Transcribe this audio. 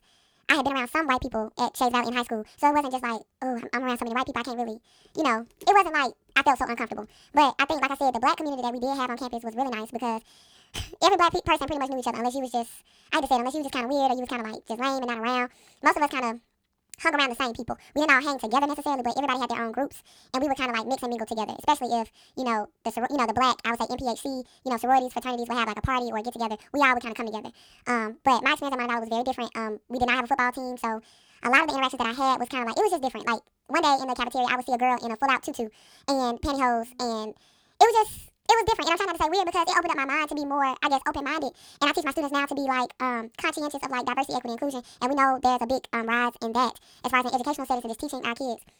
i had been around some white people at Shays valley in high school so it wasn't just like oh I'm, I'm around so many white people i can't really you know it wasn't like i felt so uncomfortable but i think like i said the black community that we did have on campus was really nice because every black pe- person pretty much knew each other unless you was just i had to say it unless you was just kind of weird or you was kind of like just lame and not around most of us kind of hung around the same people we didn't all hang together necessarily but everybody had their own groups and we were kind of like mix and mingle together especially if you know the soror- you know, the black, I would say MPHC, you know, sororities, fraternities would have like a party or get together. We all would kind of come together. Um, but my experience at Montevallo was very different. Um, we did not have a football team. So a lot of the interactions that I had was kind of like, it was just different. Like one day in the cafeteria, I would see a girl in a full out tutu and pantyhose. And it was just, it was different, and I'm trying not to say weird because it opened up my mind to be more, I guess, open minded. And I teach my students now to be like um conscientious of like diversity, equity, inclusion, and we know there's a big um, rise in that as far as in educational settings and just teaching our kids.